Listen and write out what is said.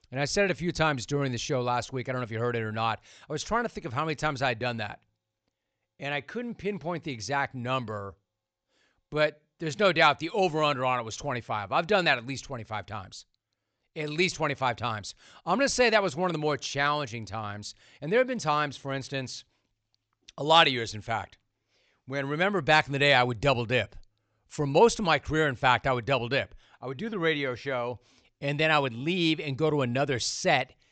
And I said it a few times during the show last week. I don't know if you heard it or not. I was trying to think of how many times I had done that. And I couldn't pinpoint the exact number, but there's no doubt the over under on it was twenty five. I've done that at least twenty five times. At least twenty five times. I'm gonna say that was one of the more challenging times. And there have been times, for instance, a lot of years, in fact, when remember back in the day, I would double dip. For most of my career, in fact, I would double dip. I would do the radio show and then I would leave and go to another set